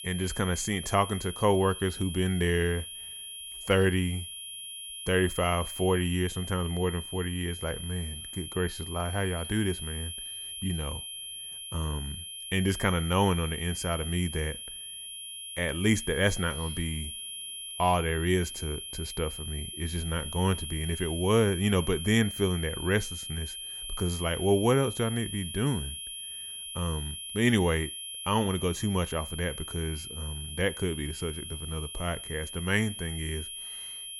and just kind of seeing talking to coworkers who've been there 30, 35, 40 years, sometimes more than forty years. Like, man, good gracious, lie! How y'all do this, man? You know, um, and just kind of knowing on the inside of me that at least that that's not going to be all there is to, to stuff for me. It's just not going to be. And if it was, you know, but then feeling that restlessness because it's like well what else do i need to be doing um but anyway i don't want to go too much off of that because um, that could be the subject of another podcast the main thing is